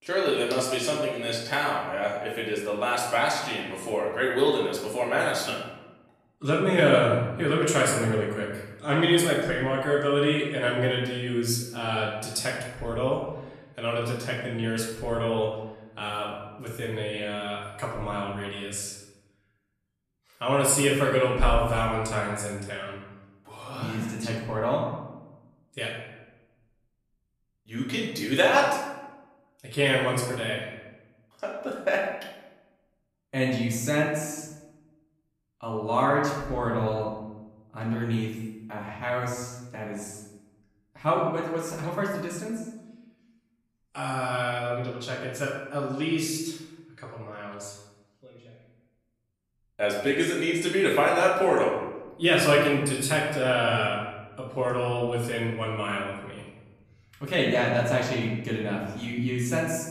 surely there must be something in this town uh, if it is the last bastion before great wilderness before mana snow let me uh here let me try something really quick i'm gonna use my plane ability and i'm gonna do use uh detect portal I want to detect the nearest portal, uh, within a uh, couple mile radius. I want to see if our good old pal Valentine's in town. use detect portal. Yeah, you can do that. I can once per day. What the heck? And you sense a large portal underneath a house that is how? What, what's how far is the distance? Uh, let me double check it's at, at least a couple miles let me check as big as it needs to be to find that portal yeah so I can detect uh a portal within one mile of me okay yeah that's actually good enough you you sense